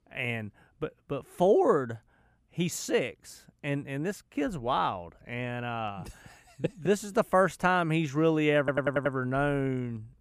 and but but Ford He's six, and, and this kid's wild, and uh, this is the first time he's really ever known